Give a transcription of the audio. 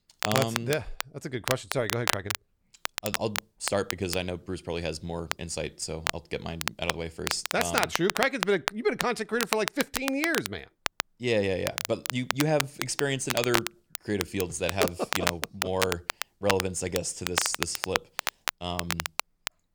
Yeah, that's, that's a good question. Sorry. Go ahead, Kraken. I'll start because I know Bruce probably has more insight. So I'll get mine out of the way first. That's um, not true. Kraken's been a you've been a content creator for like 15 years, man. Yeah, yeah, yeah. But you you have experience in other creative fields that have you know more relevance, I guess, to this this flip. Um,